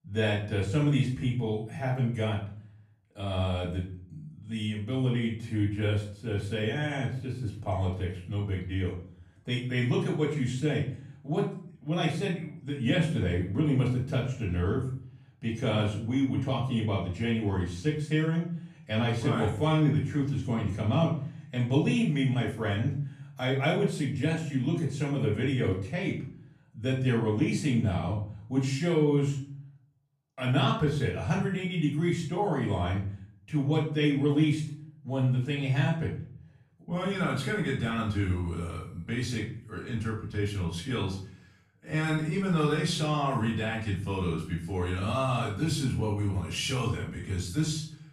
that uh, some of these people haven't got uh, the the ability to just uh, say ah it's just this politics, no big deal. They they look at what you say. What when I said that yesterday really must have touched a nerve because we were talking about the January 6th hearing. And I said, right. well, finally the truth is going to come out. And believe me, my friend, I, I would suggest you look at some of the videotape that they're releasing now, which shows an opposite, 180 degree storyline to what they released when the thing happened. Well, you know, it's going to get down to uh, basic or interpretational skills. And even though they saw redacted photos before, you know, ah, this is what we want to show them because this